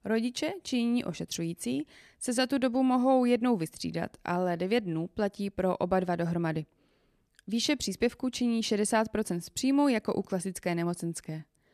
Rodiče činí či ošetřující, se za tu dobu mohou jednou vystřídat, ale 9 dnů platí pro oba dva dohromady. Výše příspěvku činí 60 z příjmu jako u klasické nemocenské.